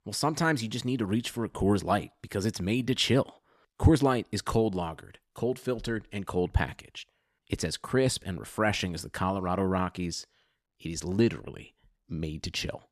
Well, sometimes you just need to reach for a Coors Light because it's made to chill. Coors Light is cold lagered, cold filtered, and cold packaged. It's as crisp and refreshing as the Colorado Rockies. It is literally made to chill.